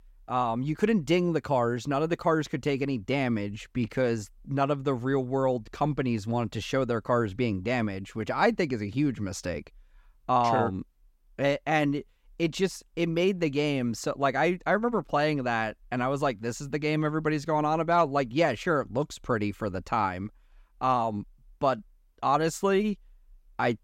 Um, you couldn't ding the cars. None of the cars could take any damage because none of the real world companies wanted to show their cars being damaged, which I think is a huge mistake. Sure. Um, and it just it made the game so like I, I remember playing that and i was like this is the game everybody's going on about like yeah sure it looks pretty for the time um but honestly i